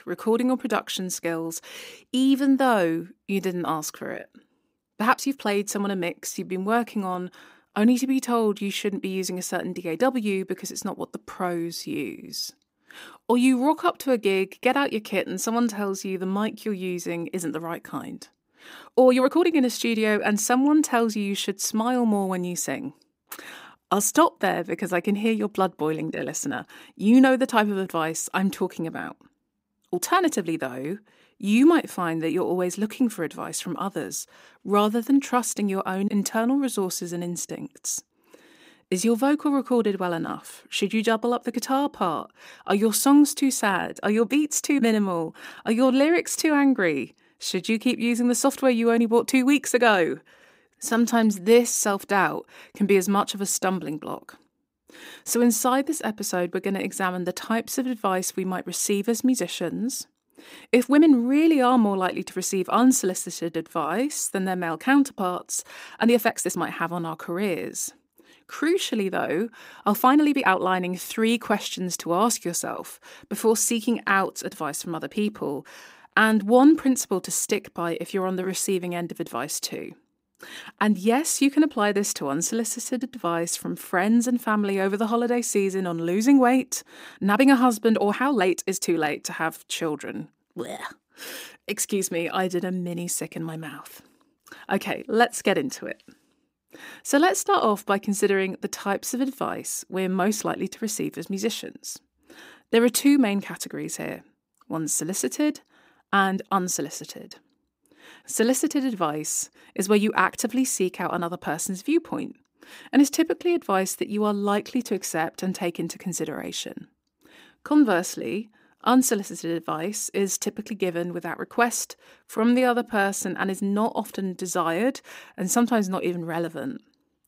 recording, or production skills, even though you didn't ask for it? Perhaps you've played someone a mix you've been working on. Only to be told you shouldn't be using a certain DAW because it's not what the pros use. Or you rock up to a gig, get out your kit, and someone tells you the mic you're using isn't the right kind. Or you're recording in a studio and someone tells you you should smile more when you sing. I'll stop there because I can hear your blood boiling, dear listener. You know the type of advice I'm talking about. Alternatively, though, you might find that you're always looking for advice from others rather than trusting your own internal resources and instincts. Is your vocal recorded well enough? Should you double up the guitar part? Are your songs too sad? Are your beats too minimal? Are your lyrics too angry? Should you keep using the software you only bought two weeks ago? Sometimes this self doubt can be as much of a stumbling block. So, inside this episode, we're going to examine the types of advice we might receive as musicians. If women really are more likely to receive unsolicited advice than their male counterparts, and the effects this might have on our careers. Crucially, though, I'll finally be outlining three questions to ask yourself before seeking out advice from other people, and one principle to stick by if you're on the receiving end of advice too and yes you can apply this to unsolicited advice from friends and family over the holiday season on losing weight nabbing a husband or how late is too late to have children excuse me i did a mini sick in my mouth okay let's get into it so let's start off by considering the types of advice we're most likely to receive as musicians there are two main categories here one solicited and unsolicited Solicited advice is where you actively seek out another person's viewpoint and is typically advice that you are likely to accept and take into consideration. Conversely, unsolicited advice is typically given without request from the other person and is not often desired and sometimes not even relevant.